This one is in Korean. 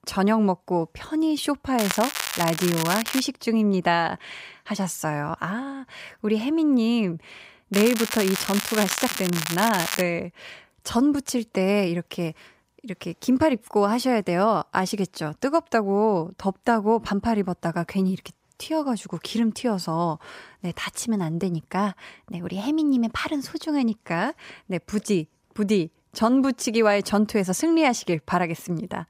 저녁 먹고 편히 쇼파에서 라디오와 휴식 중입니다. 하셨어요. 아, 우리 혜미 님. 내일부터 이 전투가 시작되는구나. 네. 전 붙일 때 이렇게, 이렇게 긴팔 입고 하셔야 돼요. 아시겠죠? 뜨겁다고, 덥다고, 반팔 입었다가 괜히 이렇게 튀어가지고, 기름 튀어서, 네, 다치면 안 되니까, 네, 우리 혜미님의 팔은 소중하니까, 네, 부디, 부디 전 붙이기와의 전투에서 승리하시길 바라겠습니다.